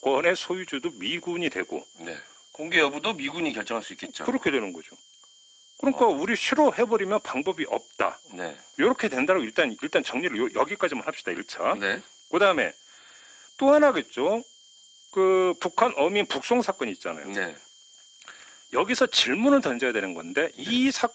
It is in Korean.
소유주도 미군이 되고 네. 공개 여부도 미군이 결정할 수 있겠죠. 그렇게 되는 거죠. 그러니까 어. 우리 싫어 해버리면 방법이 없다. 네. 이렇게 된다고 일단 일단 정리를 여기까지만 합시다. 1차 네. 그다음에 또 하나겠죠. 그 북한 어민 북송 사건이 있잖아요. 네. 여기서 질문을 던져야 되는 건데 네. 이